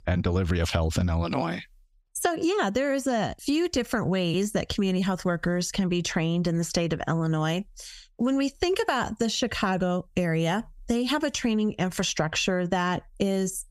and delivery of health in illinois so yeah there is a few different ways that community health workers can be trained in the state of illinois when we think about the chicago area they have a training infrastructure that is